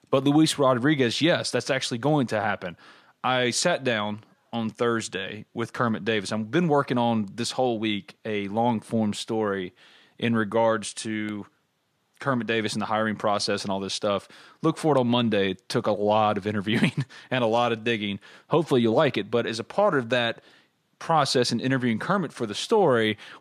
But Luis Rodriguez, yes, that's actually going to happen. I sat down on Thursday with Kermit Davis. I've been working on this whole week a long form story in regards to Kermit Davis and the hiring process and all this stuff. Look forward on Monday. It took a lot of interviewing and a lot of digging. Hopefully, you like it, but as a part of that process and interviewing Kermit for the story,